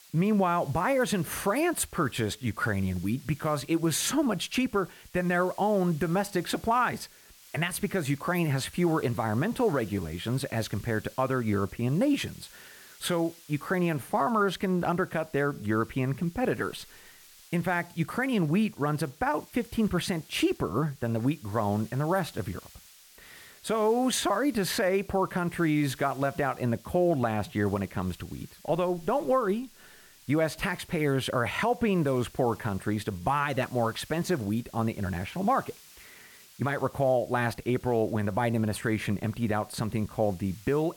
Meanwhile, buyers in France purchased Ukrainian wheat because it was so much cheaper than their own domestic supplies. And that's because Ukraine has fewer environmental regulations as compared to other European nations. So Ukrainian farmers can undercut their European competitors. In fact, Ukrainian wheat runs about 15% cheaper than the wheat grown in the rest of Europe. So, sorry to say poor countries got left out in the cold last year when it comes to wheat. Although, don't worry, U.S. taxpayers are helping those poor countries to buy that more expensive wheat on the international market. You might recall last April when the Biden administration emptied out something called the Bill